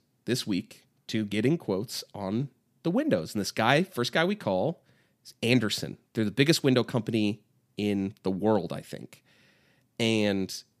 this week to getting quotes on the windows and this guy first guy we call is anderson they're the biggest window company in the world i think and